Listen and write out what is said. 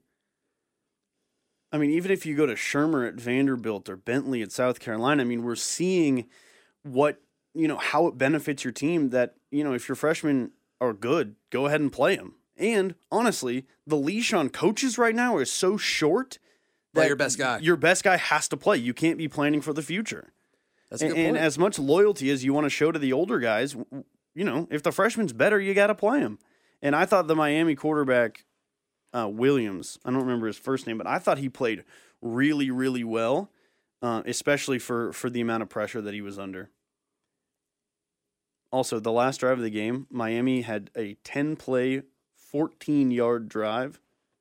I mean, even if you go to Shermer at Vanderbilt or Bentley at South Carolina, I mean, we're seeing what you know how it benefits your team. That you know, if your freshmen are good, go ahead and play them. And honestly, the leash on coaches right now is so short that play your best guy, your best guy, has to play. You can't be planning for the future. That's and, a good point. and as much loyalty as you want to show to the older guys, you know, if the freshman's better, you got to play him. And I thought the Miami quarterback uh, Williams—I don't remember his first name—but I thought he played really, really well, uh, especially for for the amount of pressure that he was under. Also, the last drive of the game, Miami had a ten-play. 14-yard drive